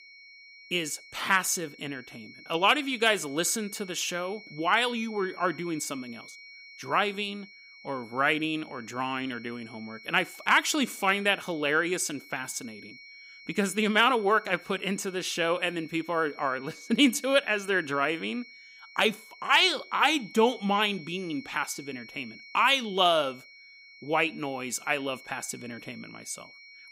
Is passive entertainment. A lot of you guys listen to the show while you are doing something else, driving or writing or drawing or doing homework. And I actually find that hilarious and fascinating because the amount of work I put into the show and then people are, are listening to it as they're driving, I, I, I don't mind being passive entertainment. I love white noise, I love passive entertainment myself.